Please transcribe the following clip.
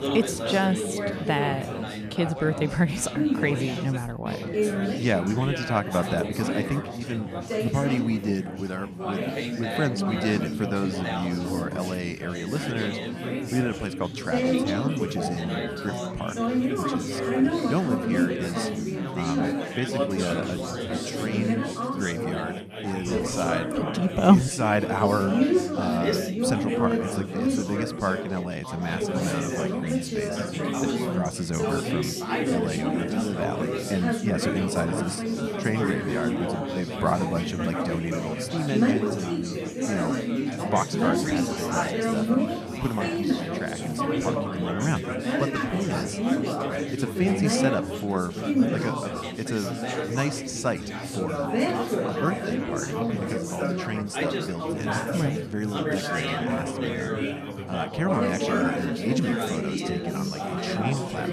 it's just that kids' birthday parties are crazy no matter what. Yeah, we wanted to talk about that because I think even the party we did with our with with friends, we did for those of you who are LA area listeners, we did at a place called Travel Town, which is in Griffith Park, which is for those of you who don't live here, is um basically a a, a train graveyard inside a depot. Inside our uh central park it's like it's the biggest park in la it's a massive amount of like green space that crosses over from la over into the valley and yeah so inside is this train graveyard a, they've brought a bunch of like donated old steam engines and you know box cars and passenger cars and stuff and put them on pieces of track in this little park you can run around but the point is it's a fancy setup for like a, a it's a nice site for a birthday party because of all the train stuff built in. Right, Very little decorating that has to be done. Uh Carol and I actually got our engagement photos taken on like the train